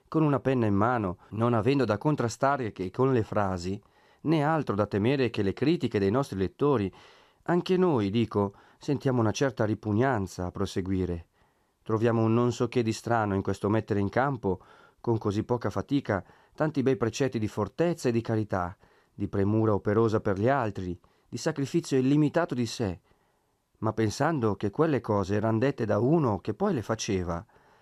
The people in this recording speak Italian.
con una penna in mano, non avendo da contrastare che con le frasi, né altro da temere che le critiche dei nostri lettori, anche noi, dico, sentiamo una certa ripugnanza a proseguire. Troviamo un non so che di strano in questo mettere in campo con così poca fatica tanti bei precetti di fortezza e di carità, di premura operosa per gli altri, di sacrificio illimitato di sé. Ma pensando che quelle cose erano dette da uno che poi le faceva,